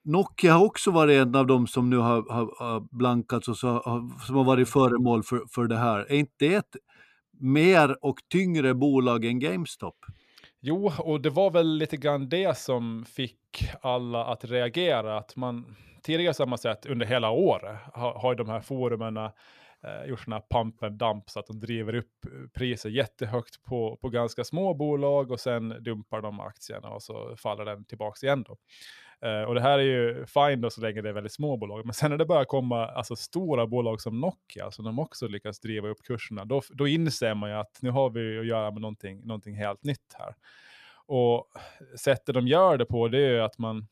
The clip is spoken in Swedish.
Nokia har också varit en av de som nu har, har, har blankats och så har, som har varit föremål för, för det här. inte it- mer och tyngre bolag än Gamestop? Jo, och det var väl lite grann det som fick alla att reagera, att man tidigare sätt under hela året har ju de här forumerna Uh, gjort sådana här pump and dump så att de driver upp priser jättehögt på, på ganska små bolag och sen dumpar de aktierna och så faller den tillbaka igen då. Uh, och det här är ju fine då så länge det är väldigt små bolag, men sen när det börjar komma alltså, stora bolag som Nokia som de också lyckas driva upp kurserna, då, då inser man ju att nu har vi att göra med någonting, någonting helt nytt här. Och sättet de gör det på det är ju att man